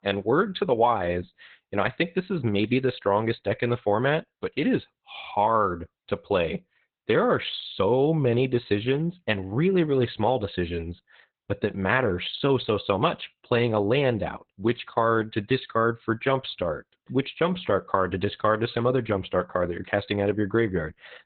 And word to the wise, you know, I think this is maybe the strongest deck in the format, but it is hard to play. There are so many decisions and really, really small decisions. But that matter so so so much. Playing a land out, which card to discard for Jumpstart, which Jumpstart card to discard to some other Jumpstart card that you're casting out of your graveyard.